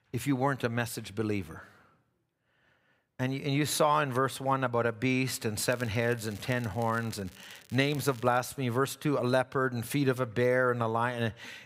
if you weren't a message believer and you saw in verse 1 about a beast and seven heads and ten horns and names of blasphemy. Verse 2 a leopard and feet of a bear and a lion